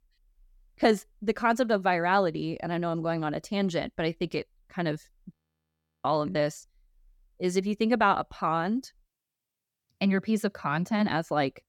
Cause the concept of virality, and I know I'm going on a tangent, but I think it kind of dovetails all of this, is if you think about a pond and your piece of content as like